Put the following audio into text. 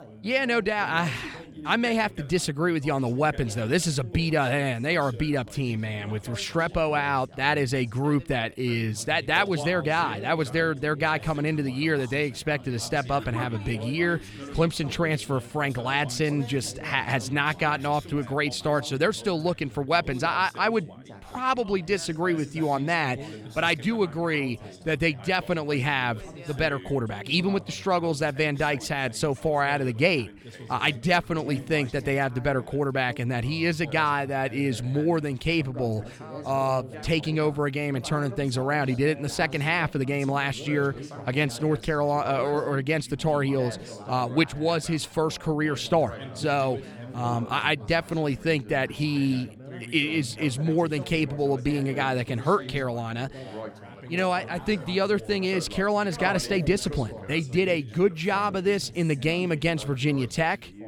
Yeah, no doubt. I I may have to disagree with you on the weapons, though. This is a beat up, and they are a beat up team, man. With Restrepo out, that is a group that is that that was their guy. That was their their guy coming into the year that they expected to step up and have a big year. Clemson transfer Frank Ladson just ha- has not gotten off to a great start, so they're still looking for weapons. I I would probably disagree with you on that, but I do agree that they definitely have. The better quarterback, even with the struggles that Van Dyke's had so far out of the gate, I definitely think that they have the better quarterback, and that he is a guy that is more than capable of taking over a game and turning things around. He did it in the second half of the game last year against North Carolina or or against the Tar Heels, uh, which was his first career start. So, um, I, I definitely think that he is is more than capable of being a guy that can hurt Carolina you know I, I think the other thing is carolina's got to stay disciplined they did a good job of this in the game against virginia tech